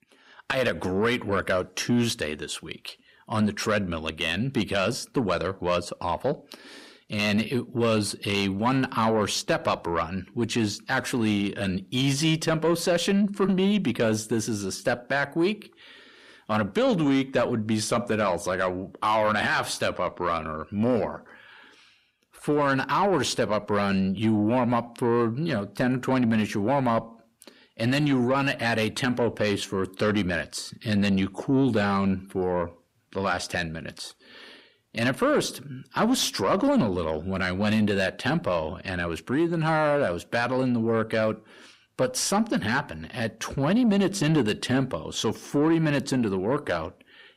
I had a great workout Tuesday this week on the treadmill again because the weather was awful, and it was a 1-hour step-up run, which is actually an easy tempo session for me because this is a step back week. On a build week, that would be something else, like an hour and a half step up run or more. For an hour step up run, you warm up for you know, 10 or 20 minutes, you warm up, and then you run at a tempo pace for 30 minutes, and then you cool down for the last 10 minutes. And at first, I was struggling a little when I went into that tempo, and I was breathing hard, I was battling the workout. But something happened at 20 minutes into the tempo, so 40 minutes into the workout,